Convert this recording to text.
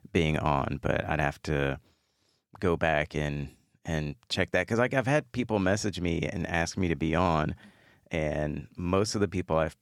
being on but i'd have to Go back and and check that because like I've had people message me and ask me to be on, and most of the people I've